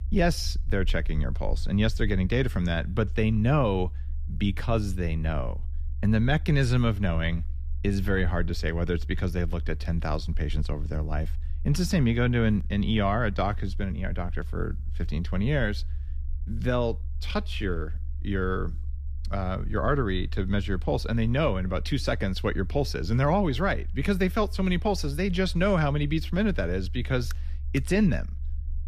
yes, they're checking your pulse and yes they're getting data from that, but they know because they know. And the mechanism of knowing is very hard to say whether it's because they've looked at 10,000 patients over their life. It's the same. You go into an, an ER, a doc who's been an ER doctor for 15, 20 years, they'll touch your, your, uh, your artery to measure your pulse, and they know in about two seconds what your pulse is. And they're always right because they felt so many pulses. They just know how many beats per minute that is because it's in them,